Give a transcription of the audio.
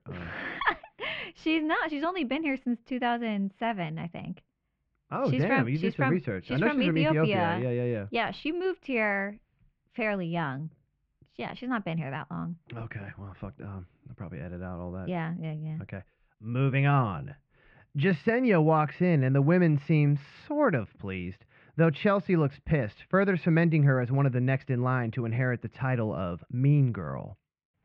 um. she's not she's only been here since 2007 i think Oh she's damn! From, you did she's some from research. She's from, she's from Ethiopia. Ethiopia. Yeah, yeah, yeah. Yeah, she moved here fairly young. Yeah, she's not been here that long. Okay. Well, fuck. Uh, I'll probably edit out all that. Yeah, yeah, yeah. Okay. Moving on. Jasenia walks in, and the women seem sort of pleased, though Chelsea looks pissed, further cementing her as one of the next in line to inherit the title of mean girl.